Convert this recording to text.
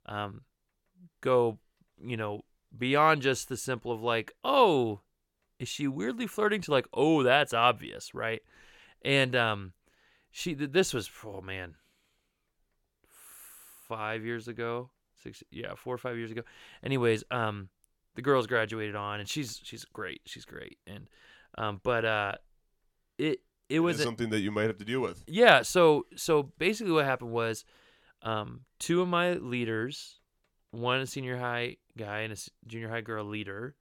um, go, you know, beyond just the simple of like, oh, is she weirdly flirting? To like, oh, that's obvious, right? And um, she this was oh man, F- five years ago. Six, yeah 4 or 5 years ago anyways um the girl's graduated on and she's she's great she's great and um but uh it it, it was a, something that you might have to deal with yeah so so basically what happened was um two of my leaders one a senior high guy and a junior high girl leader